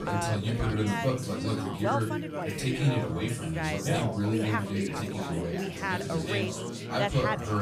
uh, We're looking at two well-funded white people. You guys, we have to talk about it. We had a race that had